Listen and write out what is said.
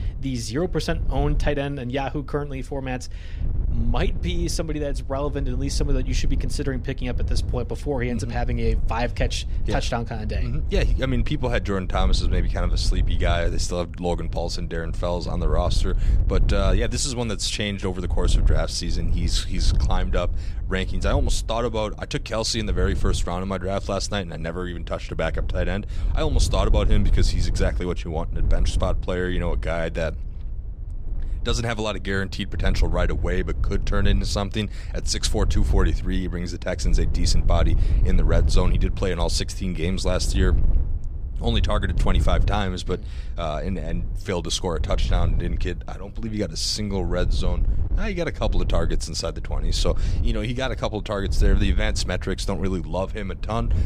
the 0% owned tight end and yahoo currently formats might be somebody that's relevant at least somebody that you should be considering picking up at this point before he ends mm-hmm. up having a five catch yeah. touchdown kind of day mm-hmm. yeah i mean people had jordan thomas as maybe kind of a sleepy guy they still have logan Paulson, darren fells on the roster but uh, yeah this is one that's changed over the course of draft season he's, he's climbed up rankings i almost thought about i took kelsey in the very first round of my draft last night and i never even touched a backup tight end i almost thought about him because he's exactly what you want in a bench spot player you know a guy that doesn't have a lot of guaranteed potential right away, but could turn into something. At 6'4, 243, he brings the Texans a decent body in the red zone. He did play in all 16 games last year, only targeted 25 times, but uh, and, and failed to score a touchdown. Didn't get, I don't believe he got a single red zone. Ah, he got a couple of targets inside the 20s. So, you know, he got a couple of targets there. The advanced metrics don't really love him a ton,